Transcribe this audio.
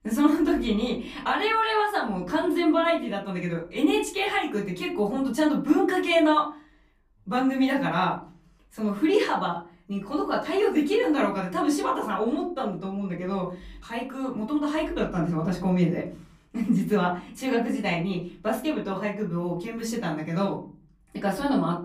その時に、あれ俺はさ、もう完全バラエティだったんだけど、NHK 俳句って結構ほんとちゃんと文化系の番組だから、その振り幅、にこの子は対応できるんだろうかって多分柴田さん思ったんだと思うんだけど俳句元々俳句だったんですよ私こう見えて実は中学時代にバスケ部と俳句部を兼務してたんだけどだからそういうのもあっ